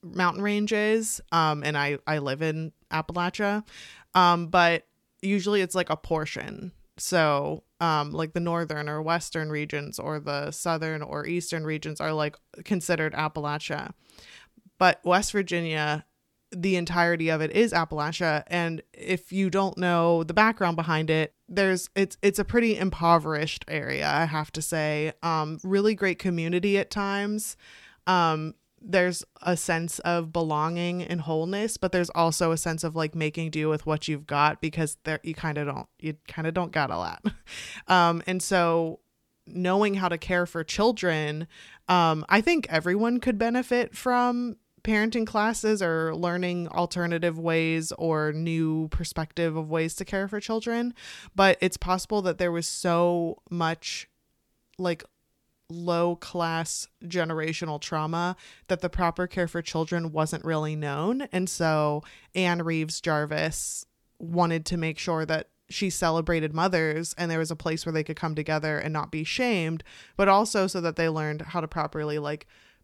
mountain range is um, and i i live in appalachia um, but usually it's like a portion so, um, like the northern or western regions, or the southern or eastern regions, are like considered Appalachia. But West Virginia, the entirety of it, is Appalachia. And if you don't know the background behind it, there's it's it's a pretty impoverished area, I have to say. Um, really great community at times. Um, there's a sense of belonging and wholeness but there's also a sense of like making do with what you've got because there you kind of don't you kind of don't got a lot um, and so knowing how to care for children um, i think everyone could benefit from parenting classes or learning alternative ways or new perspective of ways to care for children but it's possible that there was so much like low class generational trauma that the proper care for children wasn't really known. And so Anne Reeves Jarvis wanted to make sure that she celebrated mothers and there was a place where they could come together and not be shamed, but also so that they learned how to properly like